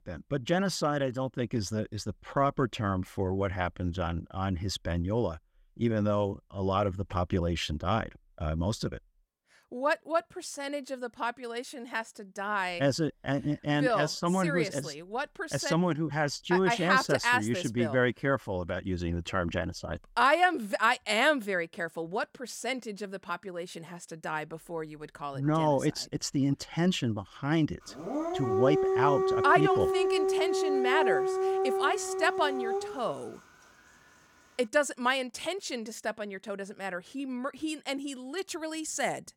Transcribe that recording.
then but genocide I don't think is the is the proper term for what happened on on Hispaniola even though a lot of the population died uh, most of it what what percentage of the population has to die? As a, and, and, Bill, as someone seriously, who is, as, what percentage? As someone who has Jewish I, I ancestry, you this, should be Bill. very careful about using the term genocide. I am I am very careful. What percentage of the population has to die before you would call it no, genocide? No, it's it's the intention behind it to wipe out. A I people. don't think intention matters. If I step on your toe, it doesn't. My intention to step on your toe doesn't matter. He he and he literally said.